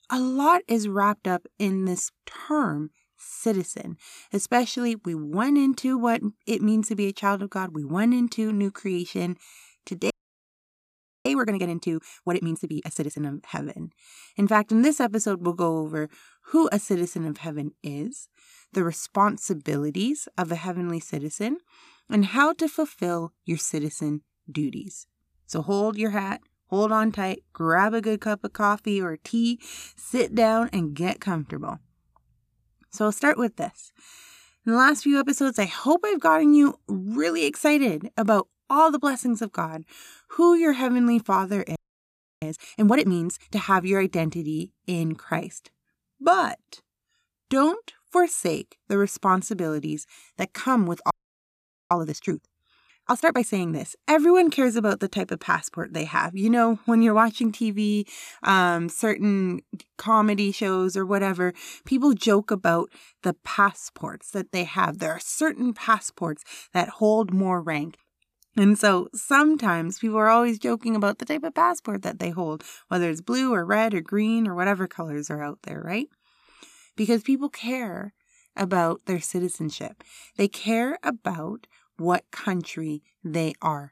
a lot is wrapped up in this term. Citizen, especially we went into what it means to be a child of God, we went into new creation. Today, we're going to get into what it means to be a citizen of heaven. In fact, in this episode, we'll go over who a citizen of heaven is, the responsibilities of a heavenly citizen, and how to fulfill your citizen duties. So hold your hat, hold on tight, grab a good cup of coffee or tea, sit down, and get comfortable. So, I'll start with this. In the last few episodes, I hope I've gotten you really excited about all the blessings of God, who your Heavenly Father is, and what it means to have your identity in Christ. But don't forsake the responsibilities that come with all of this truth. I'll start by saying this. Everyone cares about the type of passport they have. You know, when you're watching TV, um, certain comedy shows, or whatever, people joke about the passports that they have. There are certain passports that hold more rank. And so sometimes people are always joking about the type of passport that they hold, whether it's blue or red or green or whatever colors are out there, right? Because people care about their citizenship. They care about what country they are